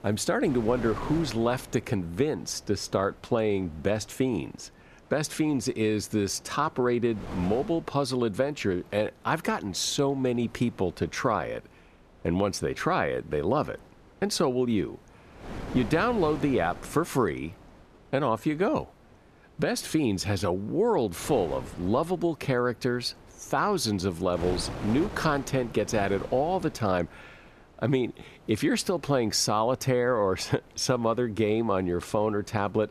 I'm starting to wonder who's left to convince to start playing Best Fiends. Best Fiends is this top rated mobile puzzle adventure, and I've gotten so many people to try it. And once they try it, they love it. And so will you. You download the app for free, and off you go. Best Fiends has a world full of lovable characters, thousands of levels, new content gets added all the time. I mean, if you're still playing solitaire or some other game on your phone or tablet,